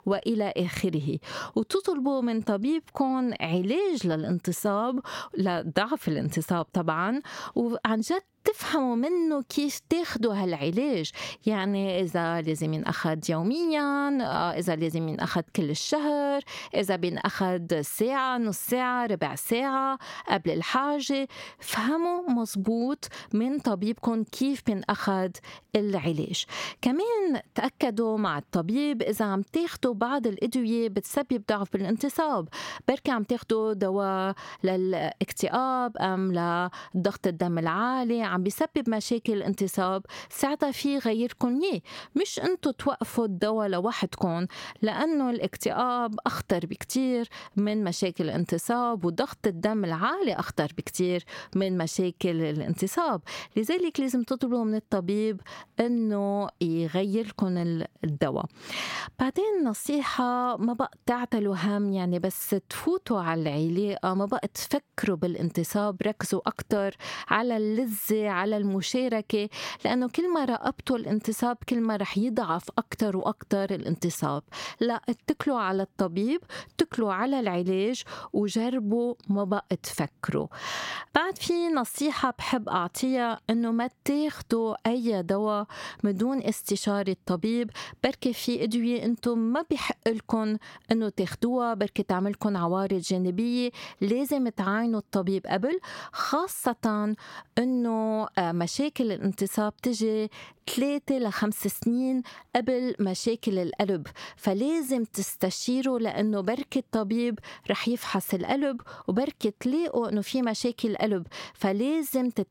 وإلى آخره وتطلبوا من طبيبكم علاج للانتصاب لضعف الانتصاب طبعاً Og ansett تفهموا منه كيف تاخذوا هالعلاج يعني إذا لازم ينأخذ يوميا إذا لازم ينأخذ كل الشهر إذا أخذ ساعة نص ساعة ربع ساعة قبل الحاجة فهموا مزبوط من طبيبكم كيف أخذ العلاج كمان تأكدوا مع الطبيب إذا عم تاخدوا بعض الإدوية بتسبب ضعف بالانتصاب بركة عم تاخدوا دواء للاكتئاب أم لضغط الدم العالي عم بيسبب مشاكل انتصاب ساعتها في غيركن كونية مش أنتوا توقفوا الدواء لوحدكم لانه الاكتئاب اخطر بكتير من مشاكل الانتصاب وضغط الدم العالي اخطر بكتير من مشاكل الانتصاب لذلك لازم تطلبوا من الطبيب انه يغير لكم الدواء بعدين نصيحة ما بقى تعتلوا هم يعني بس تفوتوا على العلاقة ما بقى تفكروا بالانتصاب ركزوا اكتر على اللذة على المشاركة لأنه كل ما الانتصاب كل ما رح يضعف أكتر وأكتر الانتصاب لا اتكلوا على الطبيب اتكلوا على العلاج وجربوا ما بقى تفكروا بعد في نصيحة بحب أعطيها أنه ما تأخذوا أي دواء بدون استشارة الطبيب بركة في أدوية أنتم ما بيحق لكم أنه تاخدوها بركة تعملكم عوارض جانبية لازم تعاينوا الطبيب قبل خاصة أنه مشاكل الانتصاب تجي 3 لخمس سنين قبل مشاكل القلب فلازم تستشيروا لانه بركة الطبيب رح يفحص القلب وبركة تلاقوا انه في مشاكل القلب فلازم